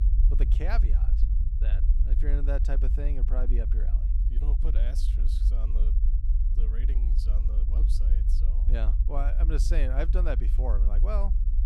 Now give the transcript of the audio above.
But the caveat that if you're into that type of thing, it'll probably be up your alley. You don't put asterisks on the the ratings on the website, so... Yeah, well, I'm just saying, I've done that before. I'm like, well,